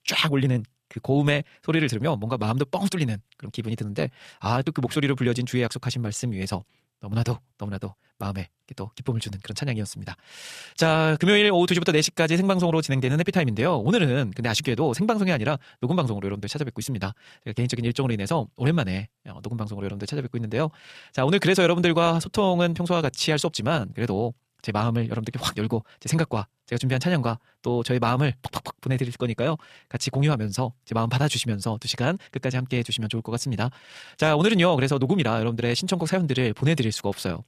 올리는 그 고음의 소리를 들으며 뭔가 마음도 뻥 뚫리는 그런 기분이 드는데, 아, 또그 목소리로 불려진 주의 약속하신 말씀 위에서 너무나도, 너무나도 마음에 이렇게 또 기쁨을 주는 그런 찬양이었습니다. 자 금요일 오후 2시부터 4시까지 생방송으로 진행되는 해피타임인데요. 오늘은 근데 아쉽게도 생방송이 아니라 녹음방송으로 여러분들 찾아뵙고 있습니다. 제가 개인적인 일정으로 인해서 오랜만에 녹음방송으로 여러분들 찾아뵙고 있는데요. 자 오늘 그래서 여러분들과 소통은 평소와 같이 할수 없지만 그래도 제 마음을 여러분들께 확 열고 제 생각과 제가 준비한 찬양과 또 저의 마음을 팍팍팍 보내드릴 거니까요. 같이 공유하면서 제 마음 받아주시면서 두 시간 끝까지 함께 해주시면 좋을 것 같습니다. 자, 오늘은요, 그래서 녹음이라 여러분들의 신청곡 사연들을 보내드릴 수가 없어요.